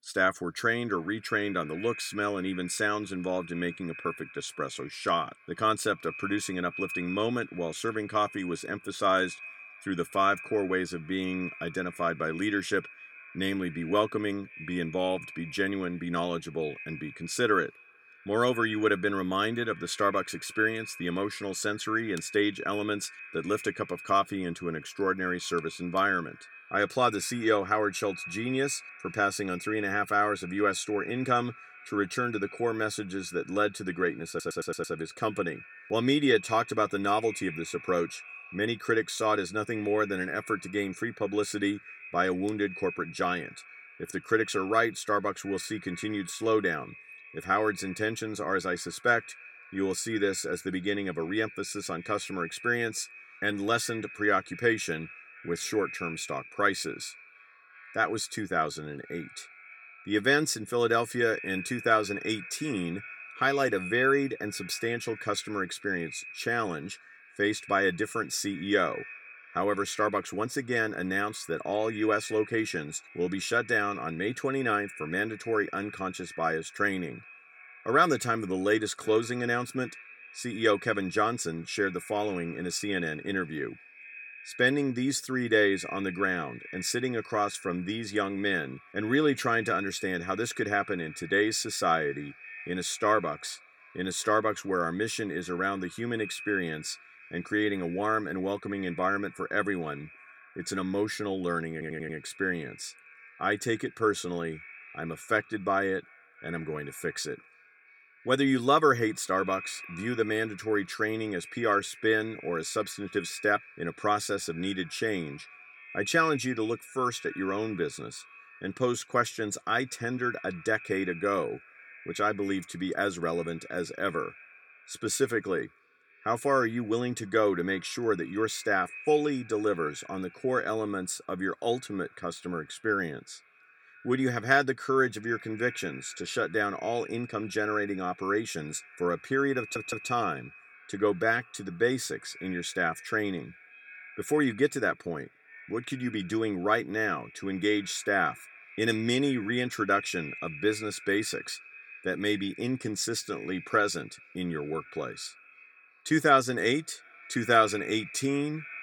Staff were trained or retrained on the look, smell, and even sounds involved in making a perfect espresso shot. The concept of producing an uplifting moment while serving coffee was emphasized through the five core ways of being identified by leadership namely, be welcoming, be involved, be genuine, be knowledgeable, and be considerate. Moreover, you would have been reminded of the Starbucks experience, the emotional, sensory, and stage elements that lift a cup of coffee into an extraordinary service environment. I applaud the CEO Howard Schultz's genius for passing on three and a half hours of U.S. store income to return to the core messages that led to the greatness of his company. While media talked about the novelty of this approach, many critics saw it as nothing more than an effort to gain free publicity by a wounded corporate giant. If the critics are right, Starbucks will see continued slowdown. If Howard's intentions are as I suspect, you will see this as the beginning of a re emphasis on customer experience and lessened preoccupation. With short term stock prices. That was 2008. The events in Philadelphia in 2018 highlight a varied and substantial customer experience challenge faced by a different CEO. However, Starbucks once again announced that all U.S. locations will be shut down on May 29th for mandatory unconscious bias training. Around the time of the latest closing announcement, CEO Kevin Johnson shared the following in a CNN interview. Spending these three days on the ground and sitting across from these young men, and really trying to understand how this could happen in today's society, in a Starbucks, in a Starbucks where our mission is around the human experience and creating a warm and welcoming environment for everyone, it's an emotional learning experience. I take it personally, I'm affected by it, and I'm going to fix it. Whether you love or hate Starbucks, view the mandatory training as PR spin or a substantive step in a process of needed change, I challenge you to look first at your own business and pose questions I tendered a decade ago, which I believe to be as relevant as ever. Specifically, how far are you willing to go to make sure that your staff fully delivers on the core elements of your ultimate customer experience? Would you have had the courage of your convictions to shut down all income generating operations for a period of time to go back to the basics in your staff training? Before you get to that point, what could you be doing right now to engage staff in a mini reintroduction of business basics that may be inconsistently present in your workplace? 2008, 2018,